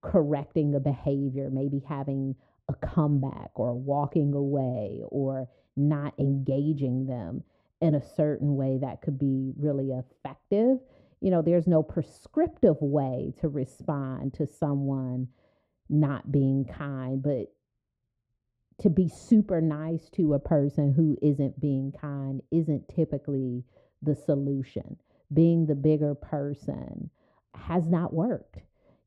Correcting a behavior, maybe having a comeback or walking away or not engaging them in a certain way that could be really effective. You know, there's no prescriptive way to respond to someone not being kind, but to be super nice to a person who isn't being kind isn't typically the solution. Being the bigger person has not worked.